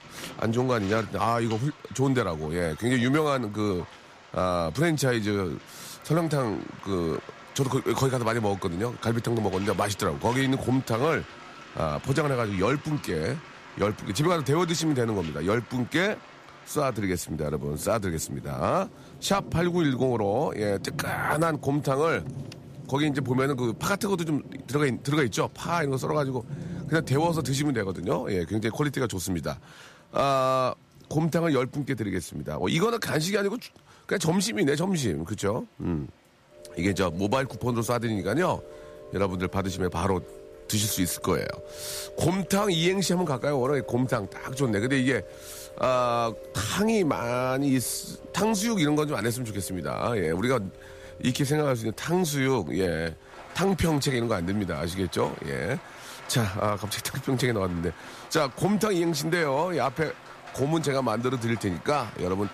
좋은 거 아니냐. 아, 이거 훌, 좋은 데라고. 예, 굉장히 유명한 그, 아, 프랜차이즈 설렁탕 그, 저도, 거, 거기 가서 많이 먹었거든요. 갈비탕도 먹었는데 맛있더라고. 거기 있는 곰탕을, 아, 포장을 해가지고 열 분께, 열 분께. 집에 가서 데워 드시면 되는 겁니다. 열 분께 쏴드리겠습니다, 여러분. 쏴드리겠습니다. 샵8910으로, 예, 뜨끈한 곰탕을, 거기 이제 보면파 그 같은 것도 좀 들어가, 있, 들어가 있죠? 파 이런 거 썰어가지고, 그냥 데워서 드시면 되거든요. 예, 굉장히 퀄리티가 좋습니다. 아, 곰탕을 열 분께 드리겠습니다. 어, 이거는 간식이 아니고, 주, 그냥 점심이네, 점심. 그죠? 렇 음. 이게, 저, 모바일 쿠폰으로 쏴드리니깐요. 여러분들 받으시면 바로 드실 수 있을 거예요. 곰탕 이행시 한번 가까요워낙 곰탕 딱 좋네. 근데 이게, 아, 탕이 많이, 탕수육 이런 건좀안 했으면 좋겠습니다. 예, 우리가 이렇게 생각할 수 있는 탕수육, 예, 탕평채 이런 거안 됩니다. 아시겠죠? 예. 자, 아, 갑자기 탕평채에 나왔는데. 자, 곰탕 이행시인데요이 앞에 곰은 제가 만들어 드릴 테니까, 여러분